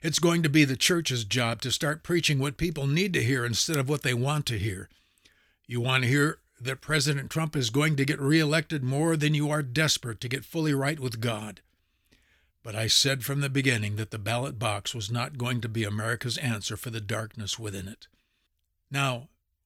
It's going to be the church's job to start preaching what people need to hear instead of what they want to hear. You want to hear that President Trump is going to get reelected more than you are desperate to get fully right with God. But I said from the beginning that the ballot box was not going to be America's answer for the darkness within it. Now,